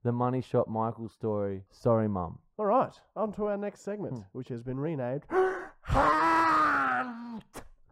the Money shot, Michael story, Sorry Mum. All right, on to our next segment, mm. which has been renamed...